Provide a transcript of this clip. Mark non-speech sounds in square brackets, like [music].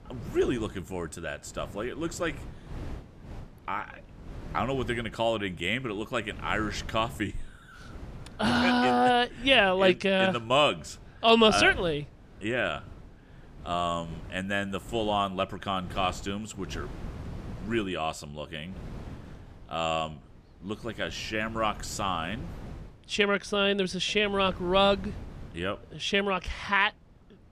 I'm Really looking forward to that stuff. Like it looks like, I, I don't know what they're gonna call it in game, but it looked like an Irish coffee. [laughs] uh, [laughs] in, yeah, like uh, in, in the mugs, almost uh, certainly. Yeah, um, and then the full-on leprechaun costumes, which are really awesome looking. Um, look like a shamrock sign. Shamrock sign. There's a shamrock rug. Yep. A shamrock hat.